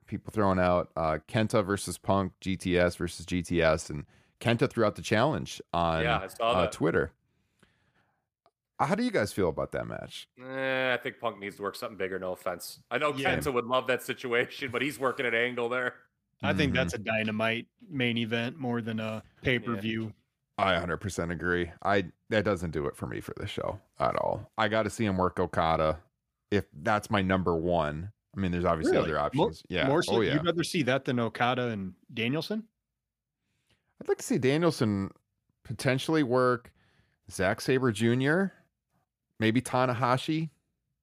people throwing out uh kenta versus punk gts versus gts and kenta threw out the challenge on yeah, I saw that. Uh, twitter how do you guys feel about that match eh, i think punk needs to work something bigger no offense i know kenta yeah. would love that situation but he's working at angle there i think mm-hmm. that's a dynamite main event more than a pay-per-view yeah. i 100% agree i that doesn't do it for me for the show at all i got to see him work okada if that's my number one i mean there's obviously really? other options more, yeah more so Oh, yeah. you'd rather see that than okada and danielson i'd like to see danielson potentially work Zack sabre jr Maybe Tanahashi,